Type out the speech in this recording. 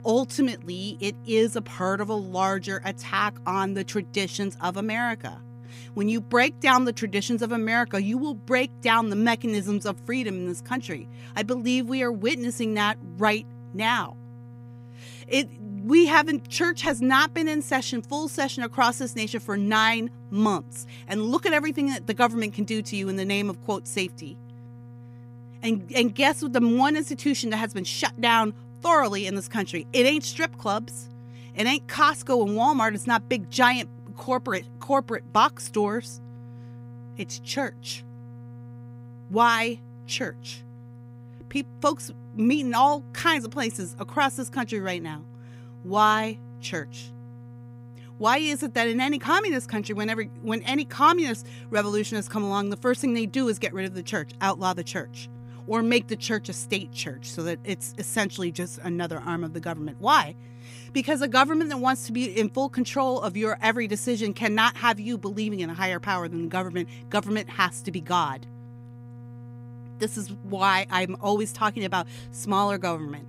ultimately it is a part of a larger attack on the traditions of america when you break down the traditions of america you will break down the mechanisms of freedom in this country i believe we are witnessing that right now it, we haven't church has not been in session full session across this nation for 9 months and look at everything that the government can do to you in the name of quote safety and and guess what the one institution that has been shut down Thoroughly in this country. It ain't strip clubs. It ain't Costco and Walmart. It's not big giant corporate corporate box stores. It's church. Why church? People folks meet in all kinds of places across this country right now. Why church? Why is it that in any communist country, whenever when any communist revolution has come along, the first thing they do is get rid of the church, outlaw the church. Or make the church a state church so that it's essentially just another arm of the government. Why? Because a government that wants to be in full control of your every decision cannot have you believing in a higher power than the government. Government has to be God. This is why I'm always talking about smaller